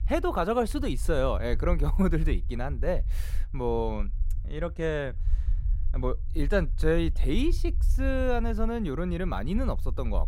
해도 가져갈 수도 있어요 네, 그런 경우들도 있긴 한데 뭐 이렇게 뭐 일단 저희 데이식스 안에서는 이런 일은 많이는 없었던 것